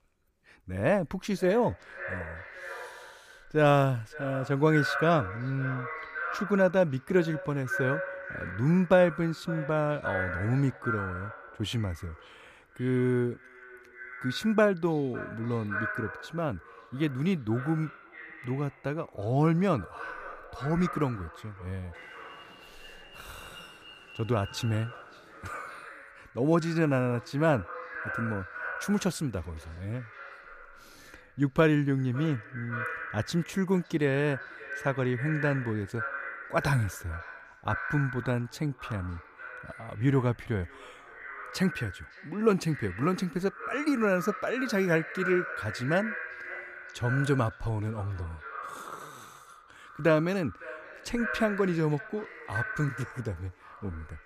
네, 푹 쉬세요. 네. 자, 자, 정광희 씨가 음, 출근하다 미끄러질 뻔 했어요. 아, 눈 밟은 신발. 아, 너무 미끄러워요. 조심하세요. 그그 그 신발도 물론 미끄럽지만 이게 눈이 녹음 녹았다가 얼면 아, 더 미끄러운 거였죠. 예. 아, 저도 아침에 넘어지지는 않았지만 하여튼 뭐 춤을 췄습니다 거기서 예? 6816님이 음, 아침 출근길에 사거리 횡단보에서 꽈 당했어요. 아픔 보단 챙피함이 아, 위로가 필요해요. 챙피하죠. 물론 챙피해요. 물론 챙피해서 빨리 일어나서 빨리 자기 갈 길을 가지만 점점 아파오는 엉덩이. 그 다음에는. 생피한건이어 먹고 아픈 게그 다음에 옵니다.